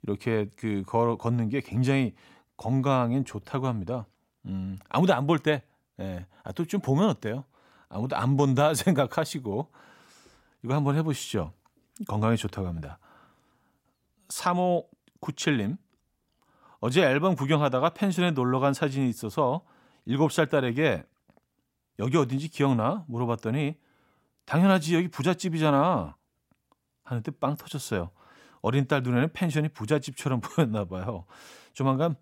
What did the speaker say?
이렇게 그, 걸어, 걷는 게 굉장히 건강엔 좋다고 합니다. 음, 아무도 안볼 때, 네. 아, 또좀 보면 어때요? 아무도 안 본다 생각하시고, 이거 한번 해보시죠. 건강에 좋다고 합니다. 3597님. 어제 앨범 구경하다가 펜션에 놀러 간 사진이 있어서 7살 딸에게 여기 어딘지 기억나? 물어봤더니 당연하지, 여기 부잣집이잖아. 하는데 빵 터졌어요. 어린 딸 눈에는 펜션이 부잣집처럼 보였나 봐요. 조만간